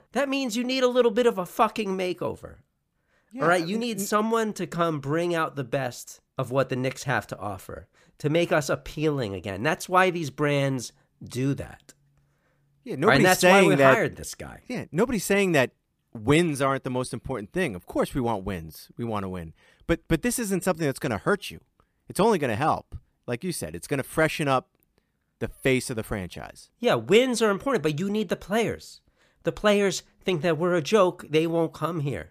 That means you need a little bit of a fucking makeover. Yeah, All right, you I mean, need you... someone to come bring out the best of what the Knicks have to offer to make us appealing again. That's why these brands do that. Yeah, nobody's right? and that's saying that. That's why we that... hired this guy. Yeah, nobody's saying that wins aren't the most important thing. Of course we want wins. We want to win. But but this isn't something that's going to hurt you. It's only going to help. Like you said, it's going to freshen up the face of the franchise. Yeah, wins are important, but you need the players. The players think that we're a joke, they won't come here.